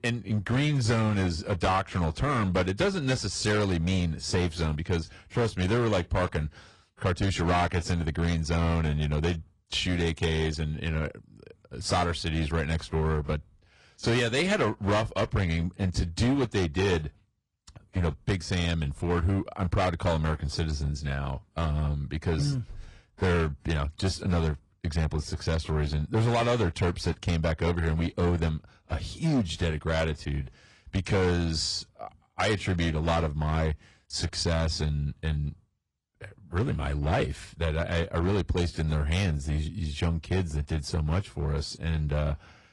and, and green zone is a doctrinal term but it doesn't necessarily mean safe zone because trust me they were like parking cartouche rockets into the green zone and you know they'd shoot AKs and you know solder cities right next door but so yeah they had a rough upbringing and to do what they did. You know, Big Sam and Ford, who I'm proud to call American citizens now, um, because mm. they're, you know, just another example of success stories. And there's a lot of other terps that came back over here, and we owe them a huge debt of gratitude because I attribute a lot of my success and, and really my life that I, I really placed in their hands, these, these young kids that did so much for us. And, uh,